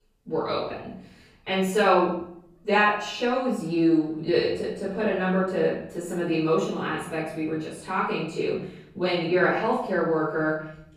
were open. And so that shows you to, to put a number to to some of the emotional aspects we were just talking to when you're a healthcare worker